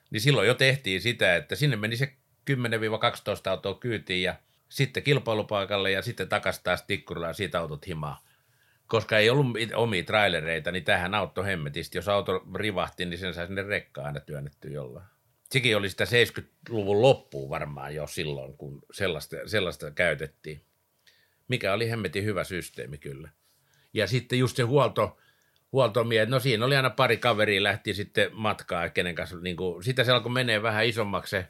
Niin silloin jo tehtiin sitä, että sinne meni se 10-12 autoa kyytiin ja sitten kilpailupaikalle ja sitten takaisin taas tikkurilla ja siitä autot himaa. Koska ei ollut omia trailereita, niin tähän auttoi hemmetisti. Jos auto rivahti, niin sen sai sinne rekkaan aina työnnetty jollain. Sekin oli sitä 70-luvun loppuun varmaan jo silloin, kun sellaista, sellaista käytettiin. Mikä oli hemmetin hyvä systeemi kyllä. Ja sitten just se huolto, huoltomiehet, no siinä oli aina pari kaveria, lähti sitten matkaa, kenen kanssa, niin kuin, sitä se menee vähän isommaksi,